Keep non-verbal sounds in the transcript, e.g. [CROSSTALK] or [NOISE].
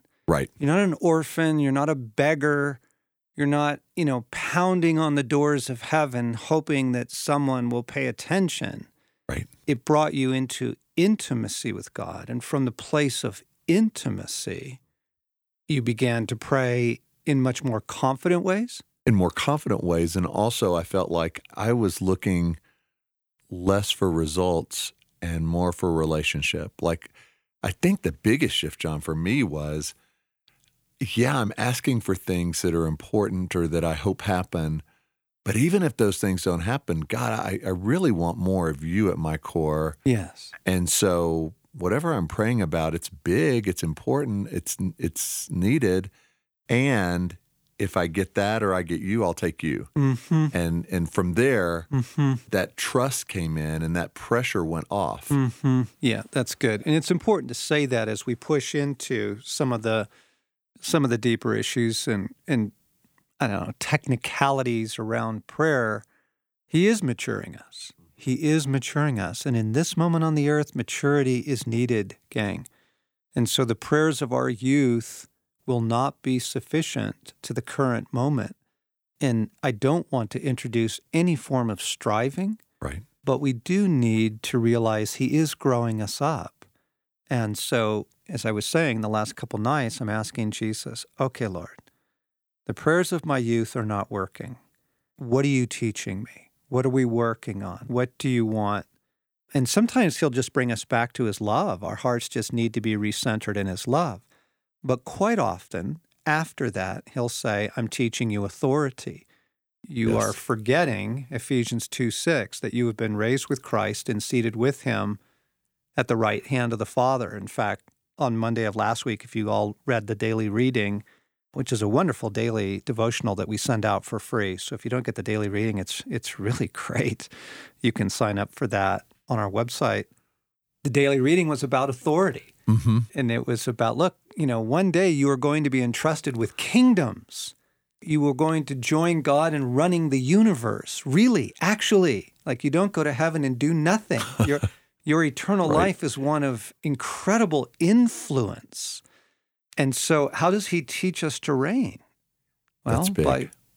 Right. You're not an orphan. You're not a beggar. You're not, you know, pounding on the doors of heaven hoping that someone will pay attention. Right. It brought you into intimacy with God. And from the place of intimacy, you began to pray in much more confident ways. In more confident ways. And also, I felt like I was looking less for results and more for relationship. Like, I think the biggest shift, John, for me was yeah, I'm asking for things that are important or that I hope happen. But even if those things don't happen, God, I, I really want more of you at my core. Yes. And so. Whatever I'm praying about, it's big, it's important, it's it's needed. And if I get that or I get you, I'll take you. Mm-hmm. and And from there, mm-hmm. that trust came in, and that pressure went off. Mm-hmm. yeah, that's good. And it's important to say that as we push into some of the some of the deeper issues and and I don't know technicalities around prayer, he is maturing us he is maturing us and in this moment on the earth maturity is needed gang and so the prayers of our youth will not be sufficient to the current moment and i don't want to introduce any form of striving. Right. but we do need to realize he is growing us up and so as i was saying the last couple nights i'm asking jesus okay lord the prayers of my youth are not working what are you teaching me. What are we working on? What do you want? And sometimes he'll just bring us back to his love. Our hearts just need to be recentered in his love. But quite often after that, he'll say, I'm teaching you authority. You yes. are forgetting Ephesians 2 6, that you have been raised with Christ and seated with him at the right hand of the Father. In fact, on Monday of last week, if you all read the daily reading, which is a wonderful daily devotional that we send out for free. So if you don't get the daily reading, it's, it's really great. You can sign up for that on our website. The daily reading was about authority. Mm-hmm. And it was about, look, you know, one day you are going to be entrusted with kingdoms. You are going to join God in running the universe. Really? Actually, like you don't go to heaven and do nothing. Your, [LAUGHS] your eternal right. life is one of incredible influence. And so, how does he teach us to reign? Well, That's by